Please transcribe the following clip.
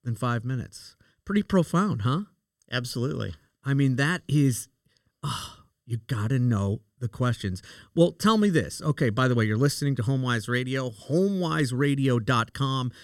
than five minutes. Pretty profound, huh? Absolutely. I mean, that is, oh, you gotta know the questions. Well, tell me this. Okay, by the way, you're listening to Homewise Radio, homewiseradio.com.